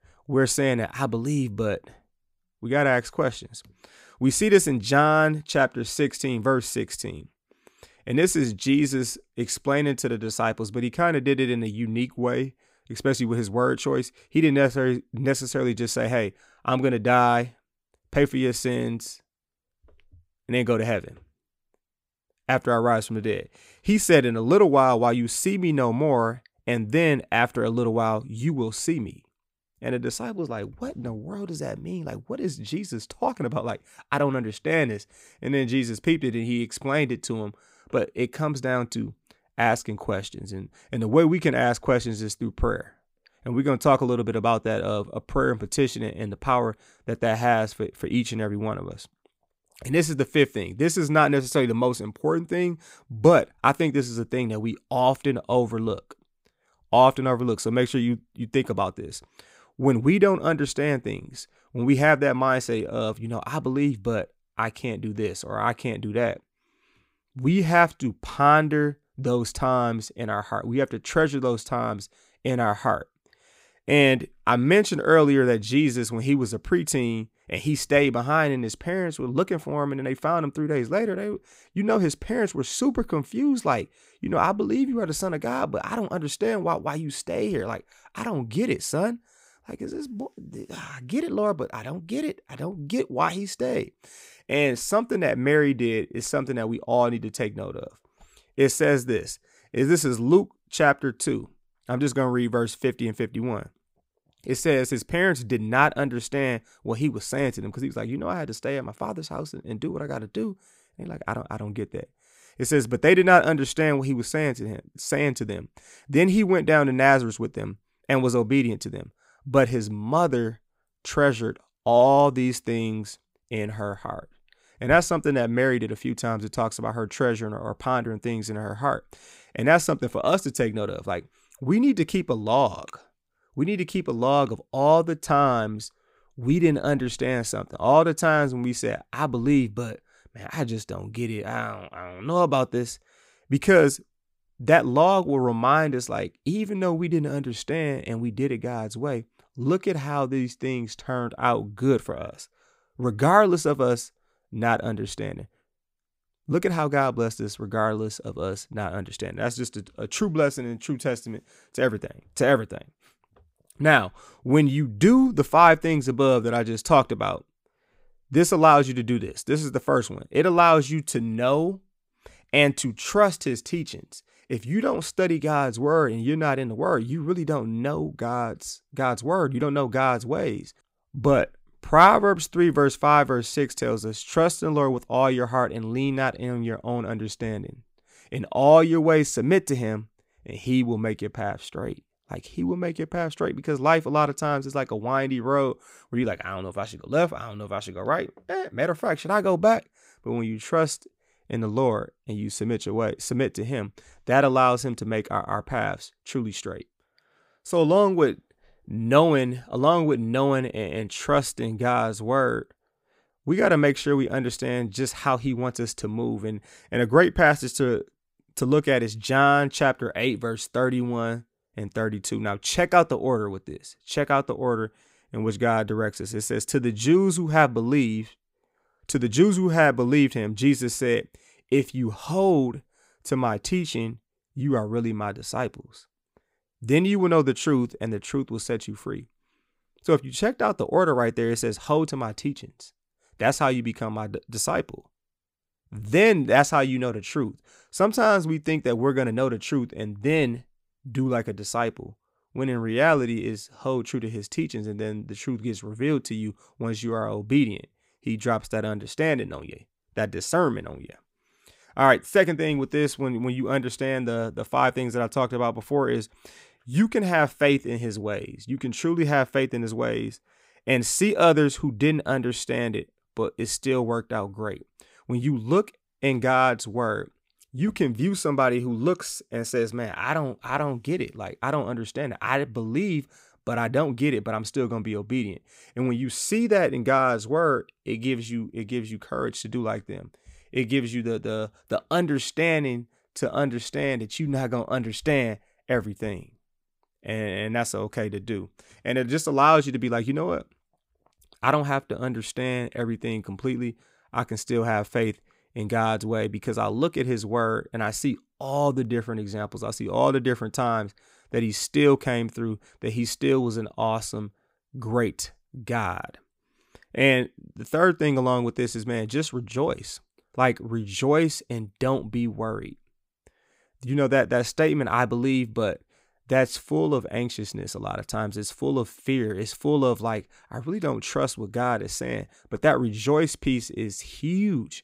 We're saying that I believe, but we got to ask questions. We see this in John chapter 16, verse 16. And this is Jesus explaining to the disciples, but he kind of did it in a unique way, especially with his word choice. He didn't necessarily necessarily just say, Hey, I'm gonna die, pay for your sins, and then go to heaven after I rise from the dead. He said, In a little while, while you see me no more, and then after a little while, you will see me. And the disciples were like, What in the world does that mean? Like, what is Jesus talking about? Like, I don't understand this. And then Jesus peeped it and he explained it to him. But it comes down to asking questions. And, and the way we can ask questions is through prayer. And we're gonna talk a little bit about that of a prayer and petition and the power that that has for, for each and every one of us. And this is the fifth thing. This is not necessarily the most important thing, but I think this is a thing that we often overlook. Often overlook. So make sure you, you think about this. When we don't understand things, when we have that mindset of, you know, I believe, but I can't do this or I can't do that. We have to ponder those times in our heart. We have to treasure those times in our heart. And I mentioned earlier that Jesus, when he was a preteen, and he stayed behind, and his parents were looking for him, and then they found him three days later. They, you know, his parents were super confused. Like, you know, I believe you are the son of God, but I don't understand why why you stay here. Like, I don't get it, son. Like, is this? I get it, Lord, but I don't get it. I don't get why he stayed. And something that Mary did is something that we all need to take note of. It says this. Is this is Luke chapter 2. I'm just going to read verse 50 and 51. It says his parents did not understand what he was saying to them because he was like, "You know I had to stay at my father's house and, and do what I got to do." And he's like, I don't I don't get that. It says, "But they did not understand what he was saying to him, saying to them." Then he went down to Nazareth with them and was obedient to them. But his mother treasured all these things in her heart. And that's something that Mary did a few times. It talks about her treasuring or pondering things in her heart, and that's something for us to take note of. Like we need to keep a log. We need to keep a log of all the times we didn't understand something. All the times when we said, "I believe," but man, I just don't get it. I don't, I don't know about this, because that log will remind us. Like even though we didn't understand and we did it God's way, look at how these things turned out good for us, regardless of us not understanding look at how god blessed us regardless of us not understanding that's just a, a true blessing and true testament to everything to everything now when you do the five things above that i just talked about this allows you to do this this is the first one it allows you to know and to trust his teachings if you don't study god's word and you're not in the word you really don't know god's god's word you don't know god's ways but Proverbs 3 verse 5 verse 6 tells us, trust in the Lord with all your heart and lean not in your own understanding. In all your ways, submit to him, and he will make your path straight. Like he will make your path straight because life a lot of times is like a windy road where you're like, I don't know if I should go left, I don't know if I should go right. Eh, matter of fact, should I go back? But when you trust in the Lord and you submit your way, submit to him, that allows him to make our, our paths truly straight. So along with knowing along with knowing and trusting god's word we got to make sure we understand just how he wants us to move and and a great passage to to look at is john chapter 8 verse 31 and 32 now check out the order with this check out the order in which god directs us it says to the jews who have believed to the jews who had believed him jesus said if you hold to my teaching you are really my disciples then you will know the truth, and the truth will set you free. So if you checked out the order right there, it says, "Hold to my teachings." That's how you become my d- disciple. Then that's how you know the truth. Sometimes we think that we're going to know the truth and then do like a disciple. When in reality, is hold true to his teachings, and then the truth gets revealed to you once you are obedient. He drops that understanding on you, that discernment on you. All right. Second thing with this, when when you understand the the five things that I talked about before, is you can have faith in his ways you can truly have faith in his ways and see others who didn't understand it but it still worked out great when you look in god's word you can view somebody who looks and says man i don't i don't get it like i don't understand it i believe but i don't get it but i'm still going to be obedient and when you see that in god's word it gives you it gives you courage to do like them it gives you the the, the understanding to understand that you're not going to understand everything and that's okay to do and it just allows you to be like you know what i don't have to understand everything completely i can still have faith in god's way because i look at his word and i see all the different examples i see all the different times that he still came through that he still was an awesome great god and the third thing along with this is man just rejoice like rejoice and don't be worried you know that that statement i believe but that's full of anxiousness a lot of times it's full of fear it's full of like i really don't trust what god is saying but that rejoice piece is huge